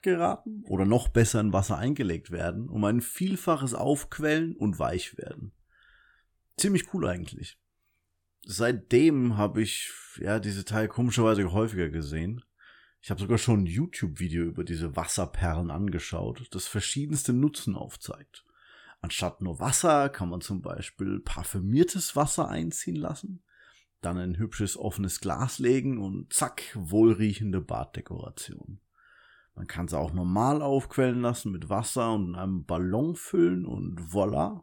geraten oder noch besser in Wasser eingelegt werden, um ein Vielfaches Aufquellen und weich werden. Ziemlich cool eigentlich. Seitdem habe ich ja diese Teil komischerweise häufiger gesehen. Ich habe sogar schon ein YouTube-Video über diese Wasserperlen angeschaut, das verschiedenste Nutzen aufzeigt. Anstatt nur Wasser kann man zum Beispiel parfümiertes Wasser einziehen lassen, dann ein hübsches offenes Glas legen und zack wohlriechende Baddekoration. Man kann sie auch normal aufquellen lassen mit Wasser und einem Ballon füllen und voilà